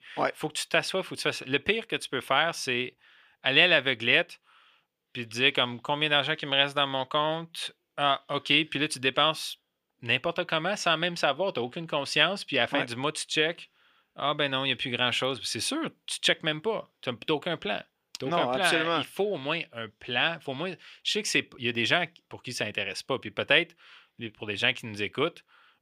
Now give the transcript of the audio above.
il ouais. faut que tu t'assoies. Faut que tu le pire que tu peux faire, c'est aller à l'aveuglette puis te dire, comme, combien d'argent qui me reste dans mon compte? Ah, OK. Puis là, tu dépenses n'importe comment, sans même savoir. Tu n'as aucune conscience. Puis à la fin ouais. du mois, tu check Ah, ben non, il n'y a plus grand-chose. c'est sûr, tu ne même pas. Tu n'as aucun plan. T'as non, aucun plan. Absolument. Hein? Il faut au moins un plan. Faut au moins... Je sais qu'il y a des gens pour qui ça ne pas. Puis peut-être, pour des gens qui nous écoutent,